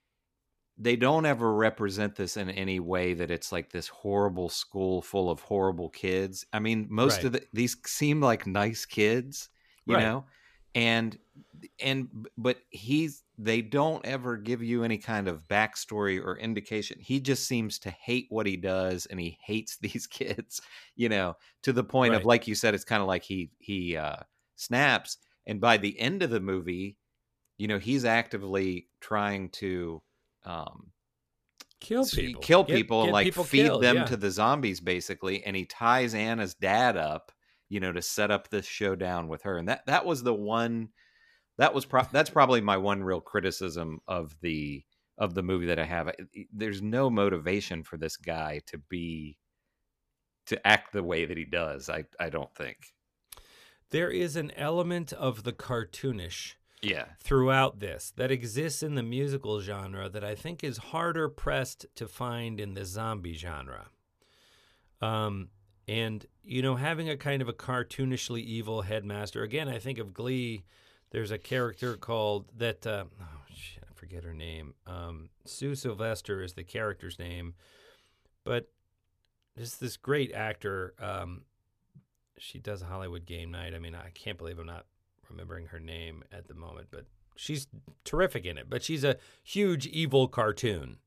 they don't ever represent this in any way that it's like this horrible school full of horrible kids. I mean, most right. of the, these seem like nice kids, you right. know. And and but he's they don't ever give you any kind of backstory or indication. He just seems to hate what he does and he hates these kids, you know, to the point right. of like you said it's kind of like he he uh snaps and by the end of the movie, you know, he's actively trying to um, kill people. So kill people, get and like people feed killed. them yeah. to the zombies, basically. And he ties Anna's dad up, you know, to set up this showdown with her. And that, that was the one. That was pro- That's probably my one real criticism of the of the movie that I have. There's no motivation for this guy to be to act the way that he does. I I don't think there is an element of the cartoonish. Yeah, throughout this that exists in the musical genre that I think is harder pressed to find in the zombie genre, um, and you know, having a kind of a cartoonishly evil headmaster again, I think of Glee. There's a character called that. Uh, oh, shit, I forget her name. Um, Sue Sylvester is the character's name, but just this great actor. Um, she does a Hollywood Game Night. I mean, I can't believe I'm not remembering her name at the moment but she's terrific in it but she's a huge evil cartoon